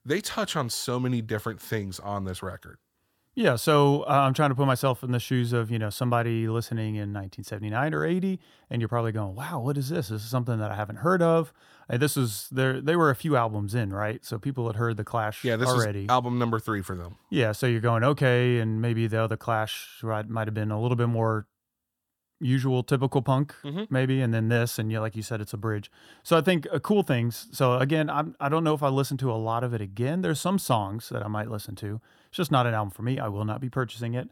they touch on so many different things on this record. Yeah, so uh, I'm trying to put myself in the shoes of, you know, somebody listening in 1979 or 80 and you're probably going, "Wow, what is this? This is something that I haven't heard of." And this was there they were a few albums in, right? So people had heard the Clash already. Yeah, this already. is album number 3 for them. Yeah, so you're going, "Okay, and maybe the other Clash might have been a little bit more usual typical punk mm-hmm. maybe and then this and you yeah, like you said it's a bridge so i think uh, cool things so again I'm, i don't know if i listen to a lot of it again there's some songs that i might listen to it's just not an album for me i will not be purchasing it